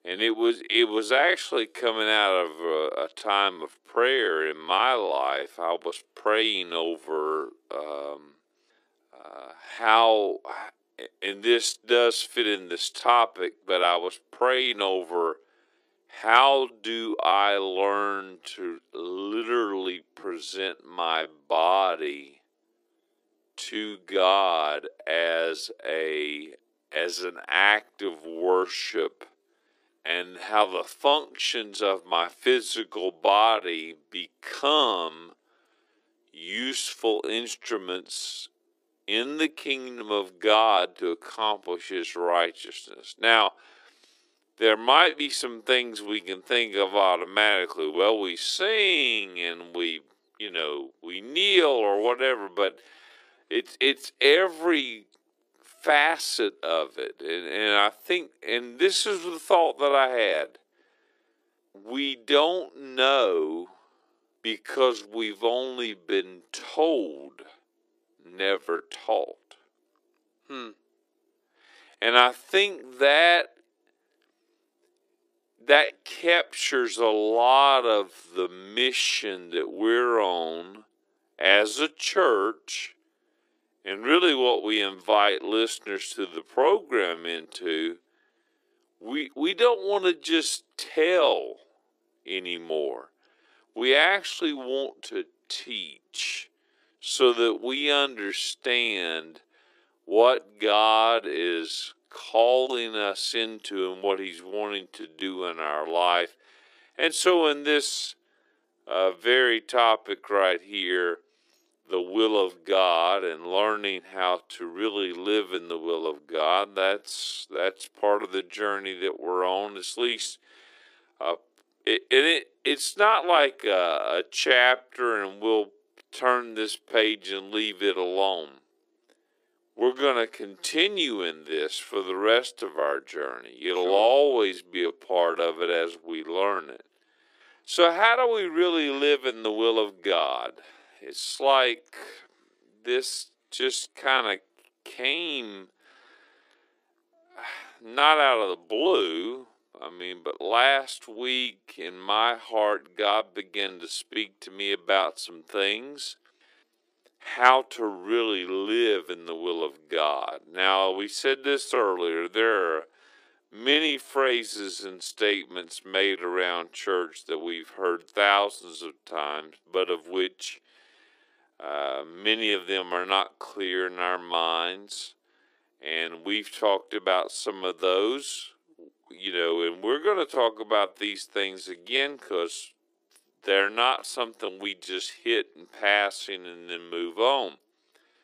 And it was it was actually coming out of a, a time of prayer in my life. I was praying over um, uh, how, and this does fit in this topic. But I was praying over how do I learn to literally present my body to God as a as an act of worship, and how the functions of my physical body become useful instruments in the kingdom of God to accomplish His righteousness. Now. There might be some things we can think of automatically. Well, we sing and we you know we kneel or whatever, but it's, it's every facet of it. And, and I think and this is the thought that I had. We don't know because we've only been told, never taught. Hmm. And I think that that captures a lot of the mission that we're on as a church and really what we invite listeners to the program into, we, we don't want to just tell anymore. We actually want to teach so that we understand what God is calling us into and what He's wanting to do in our life. And so, in this uh, very topic right here, the will of God and learning how to really live in the will of God—that's that's part of the journey that we're on. It's at least, uh, it, it, it's not like a, a chapter, and we'll turn this page and leave it alone. We're going to continue in this for the rest of our journey. It'll sure. always be a part of it as we learn it. So, how do we really live in the will of God? It's like. This just kind of came not out of the blue. I mean, but last week in my heart, God began to speak to me about some things, how to really live in the will of God. Now, we said this earlier. There are many phrases and statements made around church that we've heard thousands of times, but of which uh, many of them are not clear in our minds. And we've talked about some of those, you know, and we're going to talk about these things again because they're not something we just hit in passing and then move on.